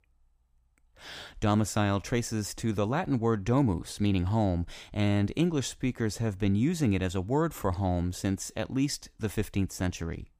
Domicile traces to the Latin word domus, meaning home, and English speakers have been using it as a word for home since at least the fifteenth century.